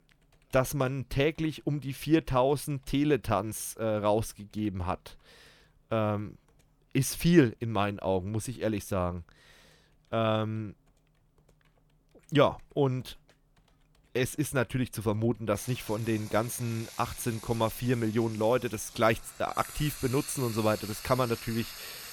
dass man täglich um die 4000 Teletans äh, rausgegeben hat. Ähm, ist viel in meinen Augen, muss ich ehrlich sagen. Ähm, ja, und... Es ist natürlich zu vermuten, dass nicht von den ganzen 18,4 Millionen Leute das gleich aktiv benutzen und so weiter. Das kann man natürlich äh,